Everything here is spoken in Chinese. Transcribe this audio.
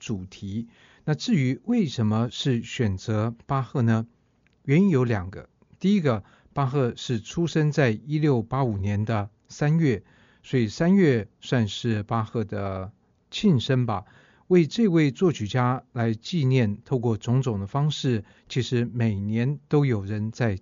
主题。那至于为什么是选择巴赫呢？原因有两个。第一个，巴赫是出生在一六八五年的三月，所以三月算是巴赫的庆生吧。为这位作曲家来纪念，透过种种的方式，其实每年都有人在